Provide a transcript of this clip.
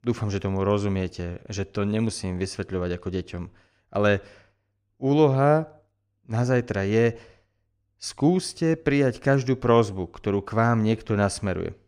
Dúfam, že tomu rozumiete, že to nemusím vysvetľovať ako deťom. Ale úloha na zajtra je, skúste prijať každú prozbu, ktorú k vám niekto nasmeruje.